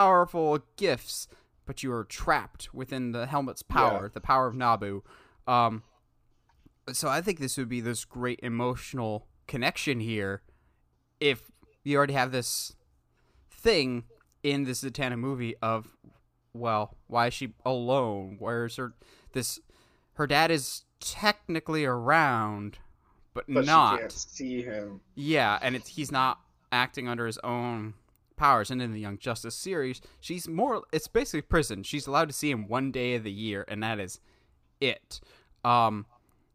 gifts, but you are trapped within the helmet's power—the yeah. power of Nabu. Um, so I think this would be this great emotional connection here. If you already have this thing in this Zatanna movie of, well, why is she alone? Where's her? This her dad is technically around but, but not she can't see him yeah and it's he's not acting under his own powers and in the young justice series she's more it's basically prison she's allowed to see him one day of the year and that is it um